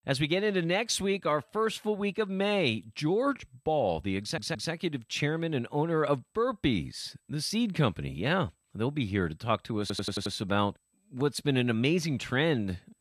As we get into next week, our first full week of May, George Ball, the executive chairman and owner of Burpees, the seed company. Yeah, they'll be here to talk to us about what's been an amazing trend